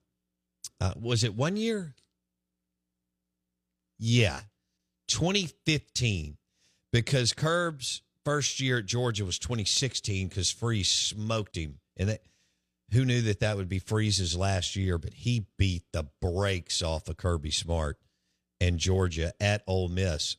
uh, was it one year yeah 2015 because curb's first year at georgia was 2016 because freeze smoked him and it, who knew that that would be freeze's last year but he beat the brakes off of kirby smart and georgia at ole miss